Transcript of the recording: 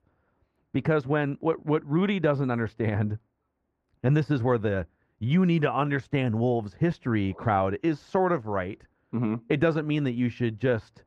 because when what what Rudy doesn't understand, and this is where the you need to understand wolves' history crowd is sort of right. Mm -hmm. It doesn't mean that you should just